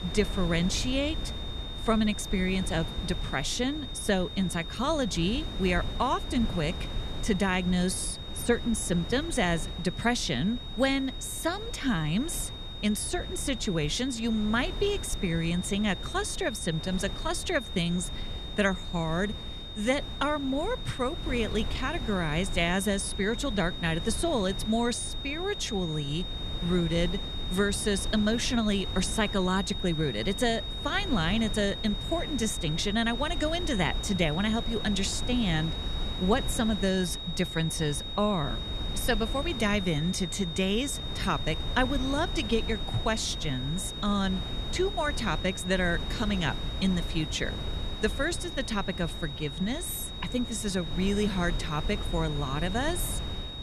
differentiate from an experience of depression. So in psychology, we are often quick to diagnose certain symptoms as depression when sometimes. In certain situations, you might be experiencing a cluster of symptoms, a cluster of things that are hard that are more appropriately categorized as a spiritual dark night of the soul. It's more spiritually rooted versus emotionally or psychologically rooted. It's a fine line, it's an important distinction. And I want to go into that today. I want to help you understand what some of those differences are. So, before we dive into today's topic, I would love to get your questions on two more topics that are coming up in the future. The first is the topic of forgiveness. I think this is a really hard topic for a lot of us.